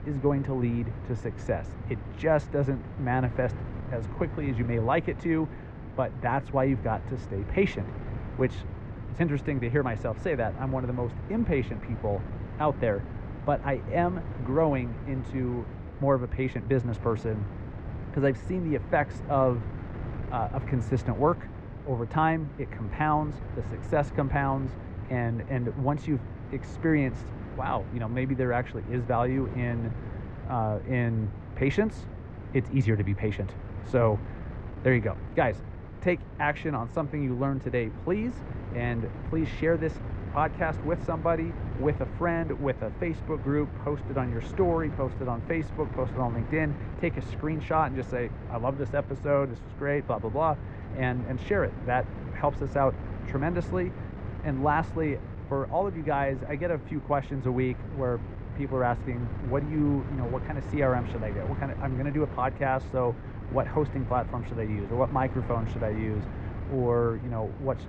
is going to lead to success it just doesn't manifest as quickly as you may like it to but that's why you've got to stay patient which it's interesting to hear myself say that I'm one of the most impatient people out there, but I am growing into more of a patient business person because I've seen the effects of uh, of consistent work over time. It compounds, the success compounds, and and once you've experienced, wow, you know maybe there actually is value in uh, in patience. It's easier to be patient. So there you go, guys take action on something you learned today please and please share this podcast with somebody with a friend with a facebook group post it on your story post it on facebook post it on linkedin take a screenshot and just say i love this episode this was great blah blah blah and and share it that helps us out tremendously and lastly for all of you guys i get a few questions a week where people are asking, what do you, you know, what kind of CRM should I get? What kind of, I'm going to do a podcast. So what hosting platform should I use or what microphone should I use? Or, you know, what,